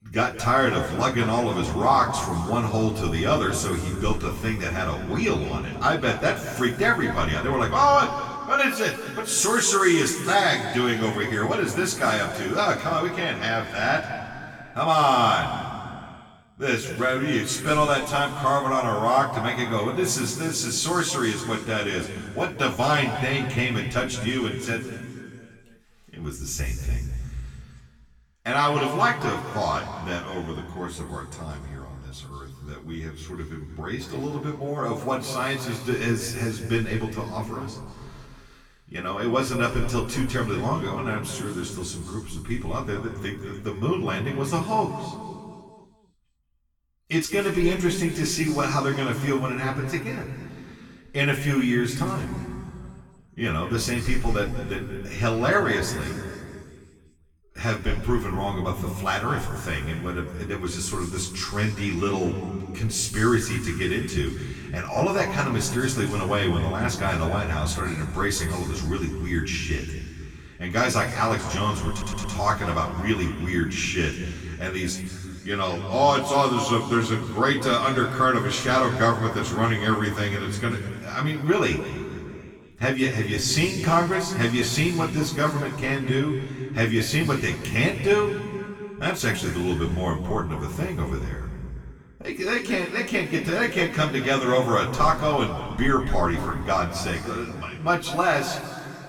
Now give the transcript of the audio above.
got tired of lugging all of his rocks from one hole to the other, so he built a thing that had a wheel on it. I bet that freaked everybody out. They were like, "Oh, what is it? What sorcery is Thag doing over here? What is this guy up to?" Oh, come on, we can't have that. Come on. This, you spent all that time carving on a rock to make it go. Well, this is this is sorcery, is what that is. What divine thing came and touched you and said? It was the same thing. And I would have liked to have thought that over the course of our time here on this earth, that we have sort of embraced a little bit more of what science has has, has been able to offer us. You know, it wasn't up until too terribly long ago, and I'm sure there's still some groups of people out there that think that the moon landing was a hoax. It's going to be interesting to see what, how they're going to feel when it happens again in a few years' time. You know, the same people that, that hilariously have been proven wrong about the Flat Earth thing and what it, it was just sort of this trendy little conspiracy to get into. And all of that kind of mysteriously went away when the last guy in the winehouse started embracing all of this really weird shit. And guys like Alex Jones were talking about really weird shit and these. You know, oh, it's all oh, there's a there's a great uh, undercurrent of a shadow government that's running everything, and it's gonna. I mean, really, have you have you seen Congress? Have you seen what this government can do? Have you seen what they can't do? That's actually the little bit more important of a thing over there. They, they can't they can't get to, they can't come together over a taco and beer party for God's sake. Much less